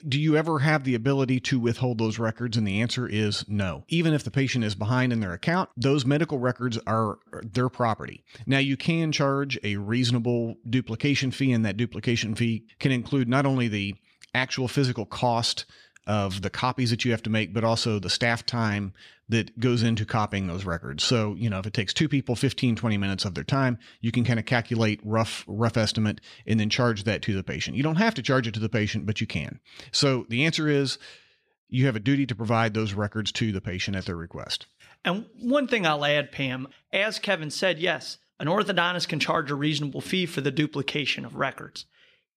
do you ever have the ability to withhold those records? And the answer is no. Even if the patient is behind in their account, those medical records are their property. Now you can charge a reasonable duplication fee, and that duplication fee can include not only the actual physical cost, of the copies that you have to make but also the staff time that goes into copying those records. So, you know, if it takes two people 15-20 minutes of their time, you can kind of calculate rough rough estimate and then charge that to the patient. You don't have to charge it to the patient, but you can. So, the answer is you have a duty to provide those records to the patient at their request. And one thing I'll add Pam, as Kevin said, yes, an orthodontist can charge a reasonable fee for the duplication of records.